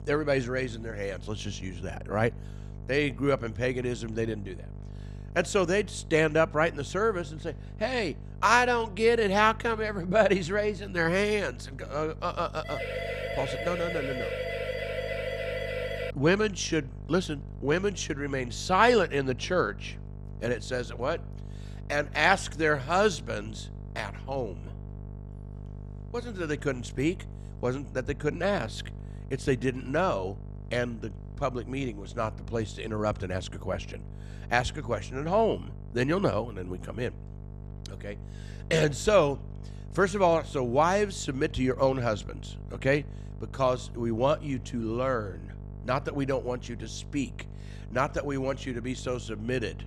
everybody's raising their hands. Let's just use that, right? They grew up in paganism. They didn't do that, and so they'd stand up right in the service and say, "Hey." I don't get it. How come everybody's raising their hands? Uh, uh, uh, uh, uh. Paul said, No, no, no, no, no. Women should listen, women should remain silent in the church, and it says what? And ask their husbands at home. It wasn't that they couldn't speak, it wasn't that they couldn't ask. It's they didn't know. And the public meeting was not the place to interrupt and ask a question. Ask a question at home. Then you'll know, and then we come in okay and so first of all so wives submit to your own husbands okay because we want you to learn not that we don't want you to speak not that we want you to be so submitted